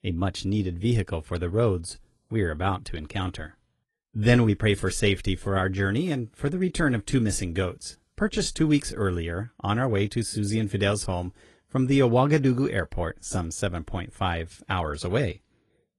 A much needed vehicle for the roads we are about to encounter. Then we pray for safety for our journey and for the return of two missing goats, purchased two weeks earlier on our way to Susie and Fidel's home from the Owagadougou airport, some 7.5 hours away.